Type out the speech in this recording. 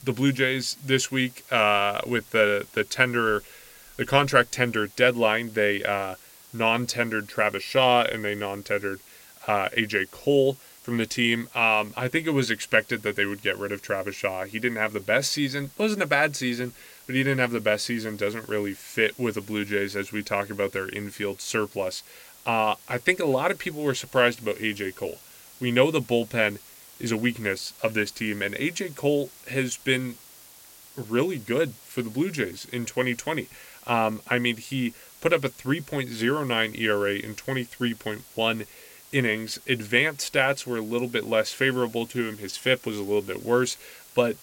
the blue jays this week uh with the the tender the contract tender deadline they uh non-tendered travis shaw and they non-tendered uh, A.J. Cole from the team. Um, I think it was expected that they would get rid of Travis Shaw. He didn't have the best season. It wasn't a bad season, but he didn't have the best season. Doesn't really fit with the Blue Jays as we talk about their infield surplus. Uh, I think a lot of people were surprised about A.J. Cole. We know the bullpen is a weakness of this team, and A.J. Cole has been really good for the Blue Jays in 2020. Um, I mean, he put up a 3.09 ERA in 23.1 Innings advanced stats were a little bit less favorable to him, his FIP was a little bit worse. But